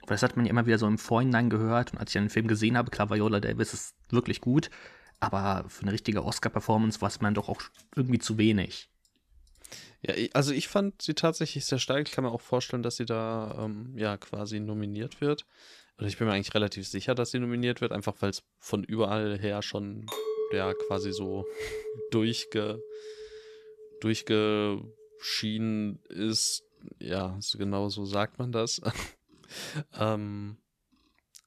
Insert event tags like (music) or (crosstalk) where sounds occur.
Ähm das hat man ja immer wieder so im Vorhinein gehört und als ich einen Film gesehen habe, klar, Viola Davis ist wirklich gut. Aber für eine richtige Oscar-Performance war es man doch auch irgendwie zu wenig. Ja, also ich fand sie tatsächlich sehr stark. Ich kann mir auch vorstellen, dass sie da ähm, ja, quasi nominiert wird. Oder also ich bin mir eigentlich relativ sicher, dass sie nominiert wird, einfach weil es von überall her schon ja, quasi so durchge- durchgeschieden ist. Ja, genau so sagt man das. (laughs) ähm.